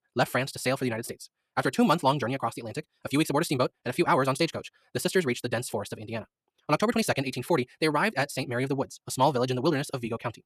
left France to sail for the United States. After a two month long journey across the Atlantic, a few weeks aboard a steamboat, and a few hours on stagecoach, the sisters reached the dense forests of Indiana. On October 22, 1840, they arrived at St. Mary of the Woods, a small village in the wilderness of Vigo County.